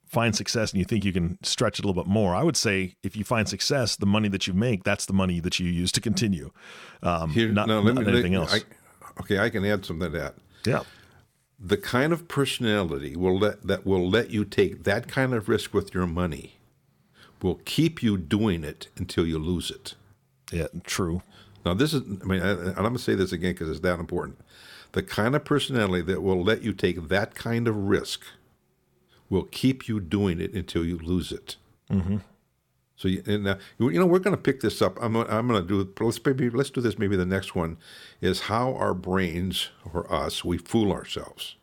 find success and you think you can stretch it a little bit more i would say if you find success the money that you make that's the money that you use to continue um, Here, not, let not me anything look, else I, okay i can add something to that yeah the kind of personality will let that will let you take that kind of risk with your money will keep you doing it until you lose it yeah true now this is, I mean, I, and I'm going to say this again because it's that important. The kind of personality that will let you take that kind of risk will keep you doing it until you lose it. Mm-hmm. So you, and now, you know we're going to pick this up. I'm, I'm going to do. Let's maybe, let's do this. Maybe the next one is how our brains or us we fool ourselves.